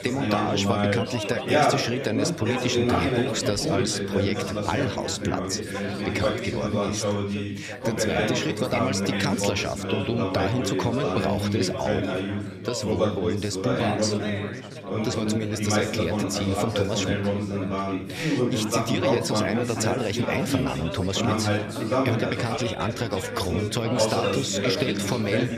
Demontage war bekanntlich der erste Schritt eines politischen Drehbuchs, das als Projekt Ballhausplatz bekannt geworden ist. Der zweite Schritt war damals die Kanzlerschaft und um dahin zu kommen, brauchte es auch das Wohlwollen des Boulevards. Das war zumindest das erklärte Ziel von Thomas Schmidt. Ich zitiere jetzt aus einer der zahlreichen Einvernahmen Thomas Schmitz. Er hat ja bekanntlich Antrag auf Kronzeugenstatus gestellt. Formell